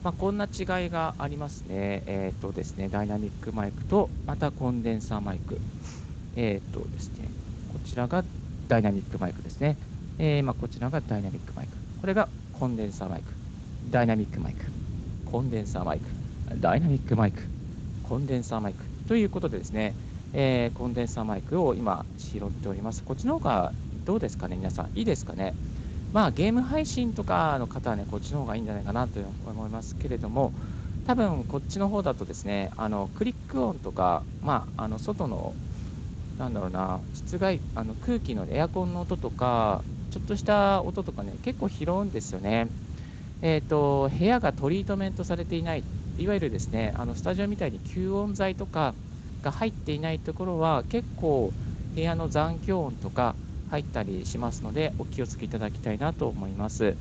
まあ、こんな違いがありますね,、えー、とですね。ダイナミックマイクとまたコンデンサーマイク。えーとですね、こちらがダイナミックマイクですね。えー、まあこちらがダイナミックマイク。これがコンデンサーマイク。ダイナミックマイク。コンデンサーマイク。ダイナミックマイク。コンデンサーマイク。ということでですね。えー、コンデンサーマイクを今拾っております。こっちの方がどうですかね皆さんいいですかねまあゲーム配信とかの方はね、こっちの方がいいんじゃないかなと思いますけれども、多分こっちの方だとですね、あのクリック音とか、まああの外のなんだろうな、室外、あの空気のエアコンの音とか、ちょっとした音とかね、結構拾うんですよね。えっ、ー、と、部屋がトリートメントされていない、いわゆるですね、あのスタジオみたいに吸音材とか、が入っていないところは結構部屋の残響音とか入ったりしますのでお気をつけいただきたいなと思います